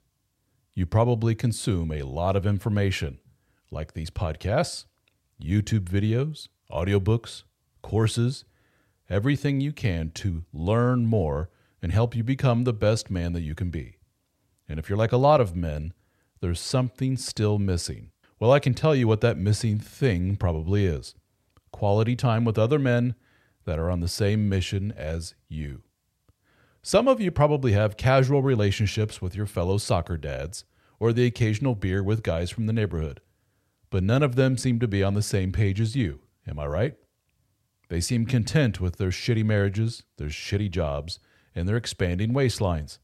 you probably consume a lot of information like these podcasts youtube videos audiobooks courses everything you can to learn more. And help you become the best man that you can be. And if you're like a lot of men, there's something still missing. Well, I can tell you what that missing thing probably is quality time with other men that are on the same mission as you. Some of you probably have casual relationships with your fellow soccer dads, or the occasional beer with guys from the neighborhood, but none of them seem to be on the same page as you. Am I right? They seem content with their shitty marriages, their shitty jobs. And their expanding waistlines.